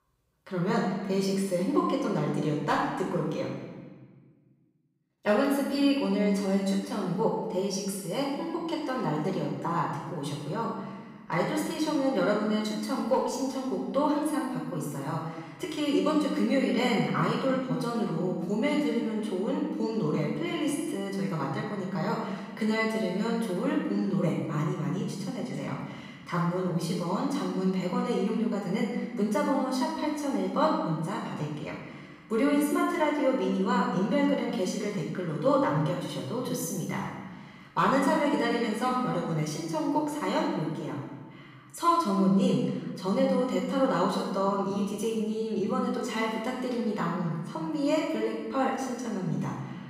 그러면 데이식스의 행복했던 날들이었다 듣고 올게요. 영은스픽 오늘 저의 추천곡 데이식스의 행복했던 날들이었다 듣고 오셨고요. 아이돌 스테이션은 여러분의 추천곡, 신청곡도 항상 받고 있어요. 특히 이번 주 금요일엔 아이돌 버전으로 봄에 들으면 좋은 봄 노래 플레이리스트 저희가 만들 거니까요. 그날 들으면 좋을 봄 노래 많이 많이 추천해주세요. 단문 50원, 장문 100원의 이용료가 드는 문자번호 샵 8001번 문자 받을게요. 무료인 스마트라디오 미니와 인별그램 게시글 댓글로도 남겨주셔도 좋습니다. 많은 참여 기다리면서 여러분의 신청곡 사연 볼게요. 서정호님, 전에도 대타로 나오셨던 이디제이님 이번에도 잘 부탁드립니다. 선미의 블랙펄 신청합니다.